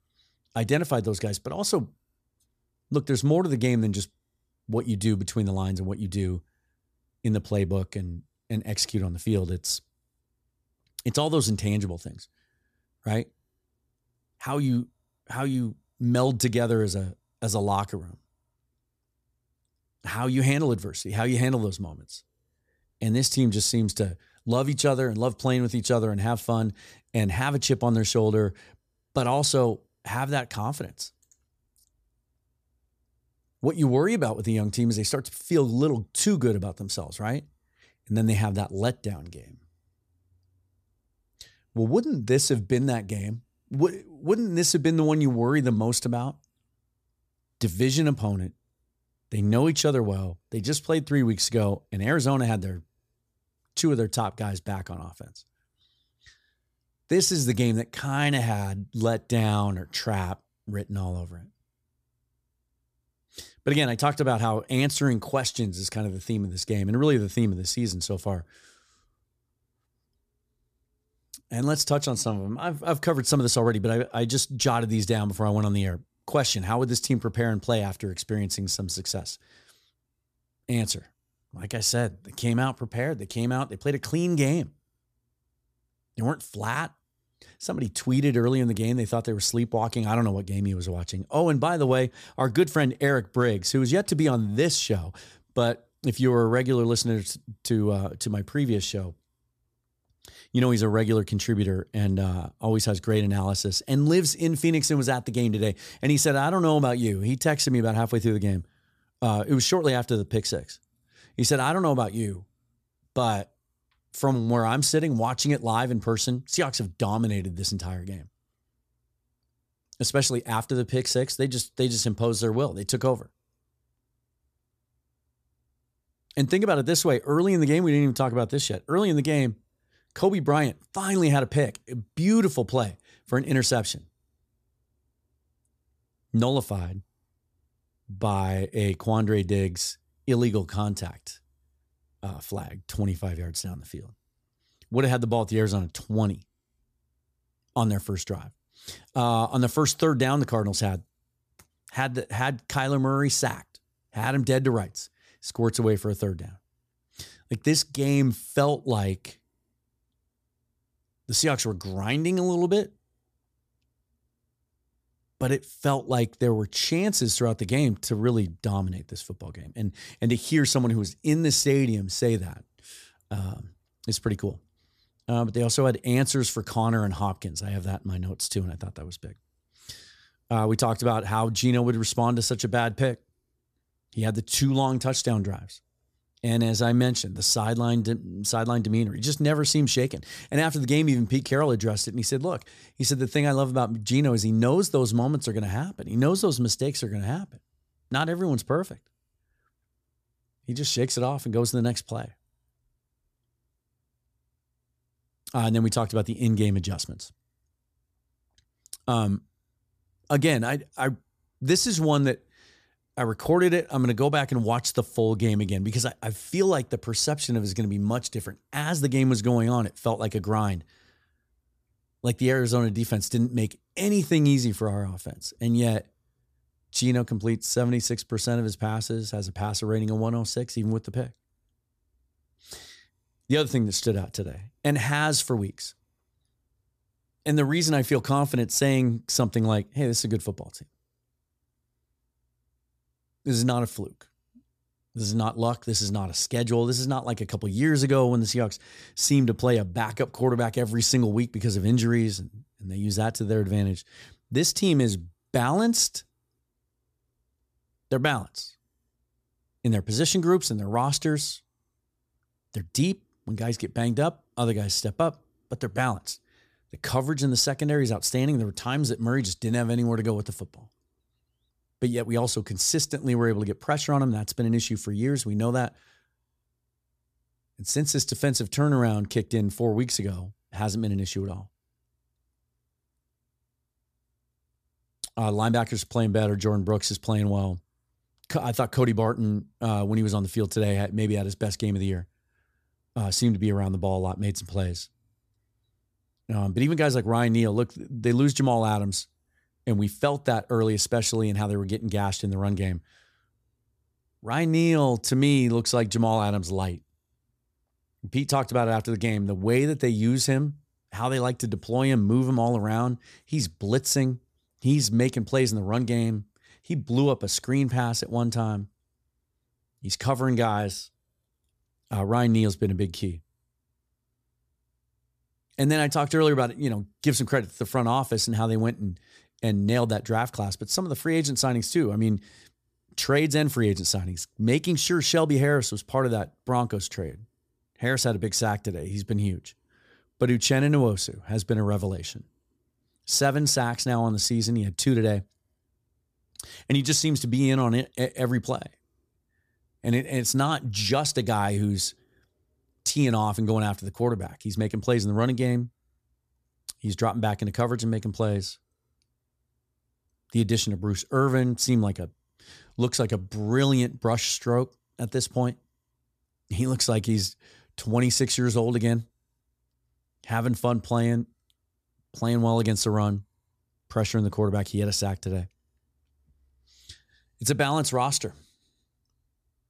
identified those guys. But also, look, there's more to the game than just what you do between the lines and what you do. In the playbook and and execute on the field. it's it's all those intangible things, right? how you how you meld together as a as a locker room. how you handle adversity, how you handle those moments. and this team just seems to love each other and love playing with each other and have fun and have a chip on their shoulder but also have that confidence. What you worry about with a young team is they start to feel a little too good about themselves, right? And then they have that letdown game. Well, wouldn't this have been that game? Wouldn't this have been the one you worry the most about? Division opponent, they know each other well. They just played 3 weeks ago and Arizona had their two of their top guys back on offense. This is the game that kind of had letdown or trap written all over it. But again, I talked about how answering questions is kind of the theme of this game and really the theme of the season so far. And let's touch on some of them. I've, I've covered some of this already, but I, I just jotted these down before I went on the air. Question How would this team prepare and play after experiencing some success? Answer Like I said, they came out prepared, they came out, they played a clean game, they weren't flat. Somebody tweeted early in the game. They thought they were sleepwalking. I don't know what game he was watching. Oh, and by the way, our good friend Eric Briggs, who is yet to be on this show, but if you were a regular listener to uh, to my previous show, you know he's a regular contributor and uh, always has great analysis and lives in Phoenix and was at the game today. And he said, "I don't know about you." He texted me about halfway through the game. Uh, it was shortly after the pick six. He said, "I don't know about you, but." From where I'm sitting, watching it live in person, Seahawks have dominated this entire game. Especially after the pick six, they just they just imposed their will. They took over. And think about it this way: early in the game, we didn't even talk about this yet. Early in the game, Kobe Bryant finally had a pick, a beautiful play for an interception, nullified by a Quandre Diggs illegal contact. Uh, flag twenty five yards down the field, would have had the ball at the Arizona twenty on their first drive. Uh, on the first third down, the Cardinals had had the, had Kyler Murray sacked, had him dead to rights, squirts away for a third down. Like this game felt like the Seahawks were grinding a little bit. But it felt like there were chances throughout the game to really dominate this football game. And, and to hear someone who was in the stadium say that um, is pretty cool. Uh, but they also had answers for Connor and Hopkins. I have that in my notes too, and I thought that was big. Uh, we talked about how Gino would respond to such a bad pick, he had the two long touchdown drives. And as I mentioned, the sideline de- sideline demeanor. He just never seems shaken. And after the game, even Pete Carroll addressed it and he said, look, he said, the thing I love about Gino is he knows those moments are going to happen. He knows those mistakes are going to happen. Not everyone's perfect. He just shakes it off and goes to the next play. Uh, and then we talked about the in-game adjustments. Um again, I I this is one that i recorded it i'm going to go back and watch the full game again because i, I feel like the perception of it is going to be much different as the game was going on it felt like a grind like the arizona defense didn't make anything easy for our offense and yet Gino completes 76% of his passes has a passer rating of 106 even with the pick the other thing that stood out today and has for weeks and the reason i feel confident saying something like hey this is a good football team this is not a fluke. This is not luck. This is not a schedule. This is not like a couple of years ago when the Seahawks seemed to play a backup quarterback every single week because of injuries, and, and they use that to their advantage. This team is balanced. They're balanced in their position groups and their rosters. They're deep. When guys get banged up, other guys step up. But they're balanced. The coverage in the secondary is outstanding. There were times that Murray just didn't have anywhere to go with the football. But yet, we also consistently were able to get pressure on him. That's been an issue for years. We know that. And since this defensive turnaround kicked in four weeks ago, it hasn't been an issue at all. Uh, linebackers are playing better. Jordan Brooks is playing well. I thought Cody Barton, uh, when he was on the field today, maybe had his best game of the year. Uh, seemed to be around the ball a lot, made some plays. Um, but even guys like Ryan Neal, look, they lose Jamal Adams and we felt that early especially in how they were getting gashed in the run game. Ryan Neal to me looks like Jamal Adams light. And Pete talked about it after the game, the way that they use him, how they like to deploy him, move him all around. He's blitzing, he's making plays in the run game, he blew up a screen pass at one time. He's covering guys. Uh, Ryan Neal's been a big key. And then I talked earlier about, it, you know, give some credit to the front office and how they went and and nailed that draft class, but some of the free agent signings too. I mean, trades and free agent signings. Making sure Shelby Harris was part of that Broncos trade. Harris had a big sack today. He's been huge. But Uchenna Nwosu has been a revelation. Seven sacks now on the season. He had two today, and he just seems to be in on it every play. And, it, and it's not just a guy who's teeing off and going after the quarterback. He's making plays in the running game. He's dropping back into coverage and making plays. The addition of Bruce Irvin seemed like a, looks like a brilliant brush stroke. At this point, he looks like he's twenty six years old again, having fun playing, playing well against the run, pressure in the quarterback. He had a sack today. It's a balanced roster.